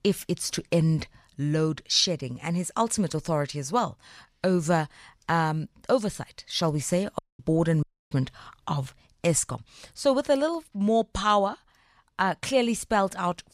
if it's to end load shedding, and his ultimate authority as well over um, oversight, shall we say, of board and management of ESCOM. So, with a little more power uh, clearly spelled out